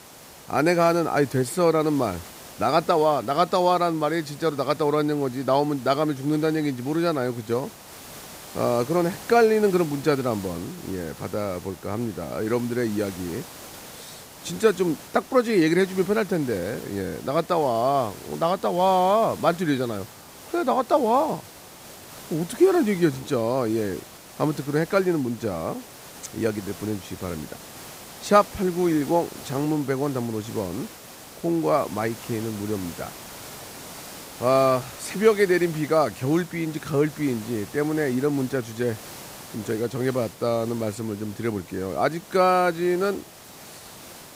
아내가 하는 아이 됐어라는 말 나갔다 와 나갔다 와라는 말이 진짜로 나갔다 오라는 건지 나오면 나가면 죽는다는 얘기인지 모르잖아요 그죠 아 어, 그런 헷갈리는 그런 문자들을 한번 예 받아볼까 합니다 여러분들의 이야기 진짜 좀딱 부러지게 얘기를 해주면 편할 텐데, 예. 나갔다 와. 어, 나갔다 와. 말투리잖아요. 그래, 나갔다 와. 어떻게 하라는 얘기야, 진짜. 예. 아무튼, 그런 헷갈리는 문자. 이야기들 보내주시기 바랍니다. 샵8910 장문 100원 단문 50원. 콩과 마이케이는 무료입니다. 아, 새벽에 내린 비가 겨울비인지 가을비인지 때문에 이런 문자 주제 좀 저희가 정해봤다는 말씀을 좀 드려볼게요. 아직까지는